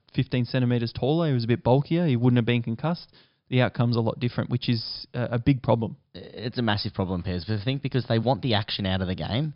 15 centimetres taller, he was a bit bulkier, he wouldn't have been concussed. The outcome's a lot different, which is a, a big problem. It's a massive problem, Piers. But I think because they want the action out of the game